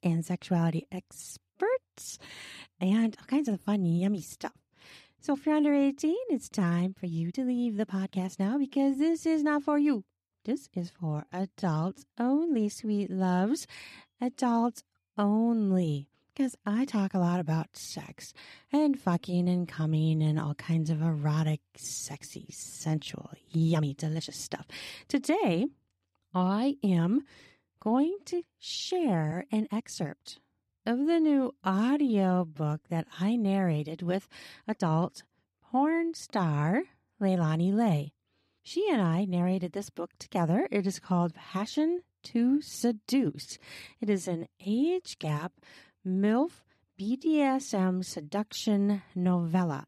and sexuality experts, and all kinds of the fun, yummy stuff. So, if you're under 18, it's time for you to leave the podcast now because this is not for you. This is for adults only, sweet loves. Adults only because I talk a lot about sex and fucking and coming and all kinds of erotic, sexy, sensual, yummy, delicious stuff. Today, I am going to share an excerpt. Of the new audio book that I narrated with adult porn star Leilani Lay, she and I narrated this book together. It is called Passion to Seduce. It is an age gap MILF BDSM seduction novella.